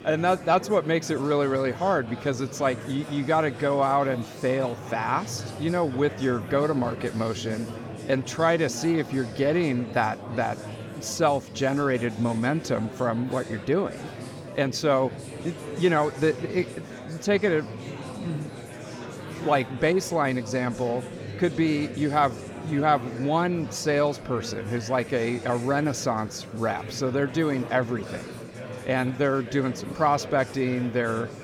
and that, that's what makes it really really hard because it's like you, you got to go out and fail fast you know with your go-to-market motion and try to see if you're getting that that Self-generated momentum from what you're doing, and so you know, the, the, the take it a like baseline example could be you have you have one salesperson who's like a, a renaissance rep, so they're doing everything, and they're doing some prospecting, they're